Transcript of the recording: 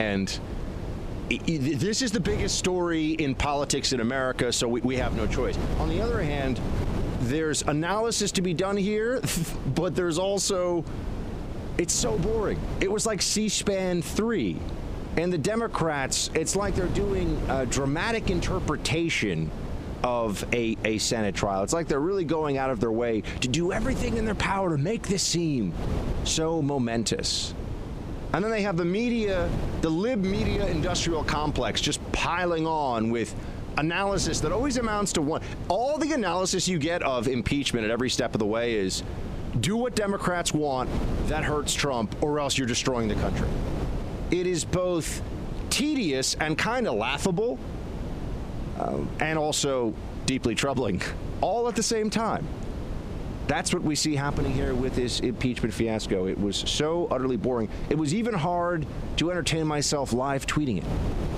it, it, this is the biggest story in politics in America, so we, we have no choice. On the other hand, there's analysis to be done here, but there's also, it's so boring. It was like C SPAN 3. And the Democrats, it's like they're doing a dramatic interpretation of a, a Senate trial. It's like they're really going out of their way to do everything in their power to make this seem so momentous. And then they have the media, the lib media industrial complex just piling on with analysis that always amounts to one. All the analysis you get of impeachment at every step of the way is do what Democrats want, that hurts Trump, or else you're destroying the country. It is both tedious and kind of laughable um, and also deeply troubling all at the same time. That's what we see happening here with this impeachment fiasco. It was so utterly boring. It was even hard to entertain myself live tweeting it,